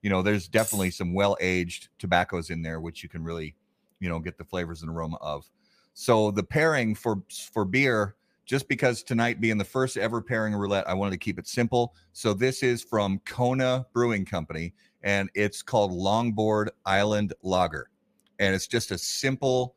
you know there's definitely some well aged tobacco's in there which you can really you know get the flavors and aroma of so the pairing for for beer just because tonight being the first ever pairing roulette i wanted to keep it simple so this is from kona brewing company and it's called longboard island lager and it's just a simple